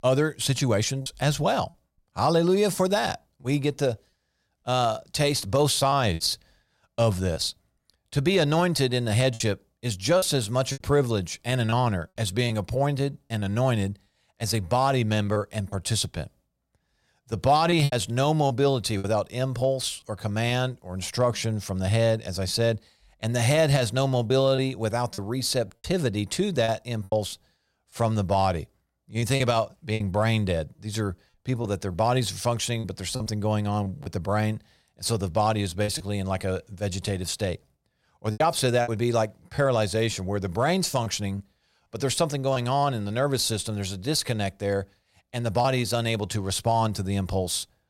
other situations as well. Hallelujah for that. We get to uh, taste both sides of this. To be anointed in the headship. Is just as much a privilege and an honor as being appointed and anointed as a body member and participant. The body has no mobility without impulse or command or instruction from the head, as I said, and the head has no mobility without the receptivity to that impulse from the body. You think about being brain dead. These are people that their bodies are functioning, but there's something going on with the brain, and so the body is basically in like a vegetative state or the opposite of that would be like paralyzation where the brain's functioning but there's something going on in the nervous system there's a disconnect there and the body is unable to respond to the impulse